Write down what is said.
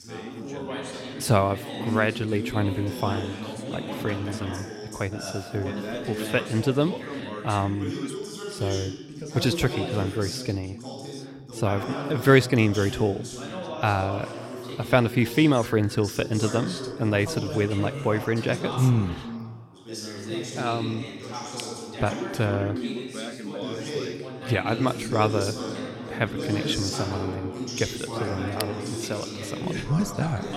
so i've gradually trying to be find like friends and acquaintances who will fit into them um, so which is tricky because i'm very skinny so i'm very skinny and very tall uh i found a few female friends who will fit into them and they sort of wear them like boyfriend jackets mm. um, but uh yeah i'd much rather have a connection with someone and then gift it to them rather than sell it to someone why is that